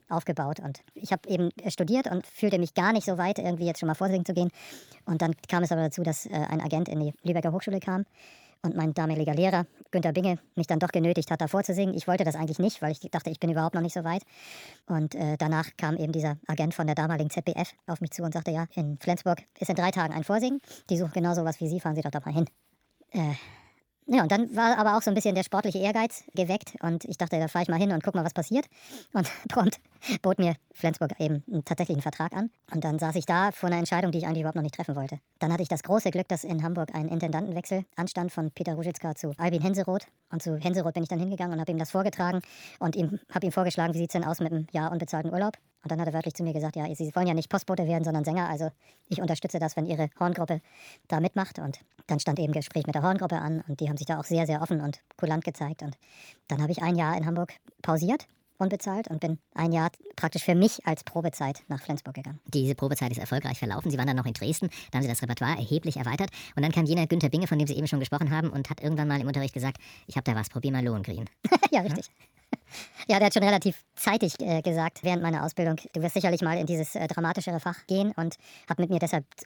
aufgebaut. Und ich habe eben studiert und fühlte mich gar nicht so weit, irgendwie jetzt schon mal vorsingen zu gehen. Und dann kam es aber dazu, dass äh, ein Agent in die Lübecker Hochschule kam und mein damaliger Lehrer, Günther Binge, mich dann doch genötigt hat, da vorzusingen. Ich wollte das eigentlich nicht, weil ich dachte, ich bin überhaupt noch nicht so weit. Und äh, danach kam eben dieser Agent von der damaligen ZBF auf mich zu und sagte, ja, in Flensburg ist in drei Tagen ein Vorsingen. Die suchen genau sowas wie Sie, fahren Sie doch da mal hin. Äh ja, und dann war aber auch so ein bisschen der sportliche Ehrgeiz geweckt. Und ich dachte, da fahre ich mal hin und gucke mal, was passiert. Und prompt... Bot mir Flensburg eben einen, einen tatsächlichen Vertrag an. Und dann saß ich da vor einer Entscheidung, die ich eigentlich überhaupt noch nicht treffen wollte. Dann hatte ich das große Glück, dass in Hamburg ein Intendantenwechsel anstand von Peter ruzicka zu Albin Henseroth. Und zu Henseroth bin ich dann hingegangen und habe ihm das vorgetragen und ihm, hab ihm vorgeschlagen, wie sieht es denn aus mit dem Jahr unbezahlten Urlaub. Und dann hat er wörtlich zu mir gesagt: Ja, sie wollen ja nicht Postbote werden, sondern Sänger, also. Ich unterstütze das, wenn Ihre Horngruppe da mitmacht. Und dann stand eben Gespräch mit der Horngruppe an. Und die haben sich da auch sehr, sehr offen und kulant gezeigt. Und dann habe ich ein Jahr in Hamburg pausiert, unbezahlt und bin... Ein Jahr praktisch für mich als Probezeit nach Flensburg gegangen. Diese Probezeit ist erfolgreich verlaufen. Sie waren dann noch in Dresden. Da haben Sie das Repertoire erheblich erweitert. Und dann kam jener Günter Binge, von dem Sie eben schon gesprochen haben, und hat irgendwann mal im Unterricht gesagt: Ich habe da was, probier mal Lohengrin. ja, richtig. ja, der hat schon relativ. Zeitig äh, gesagt, während meiner Ausbildung, du wirst sicherlich mal in dieses äh, dramatischere Fach gehen und hat mit mir deshalb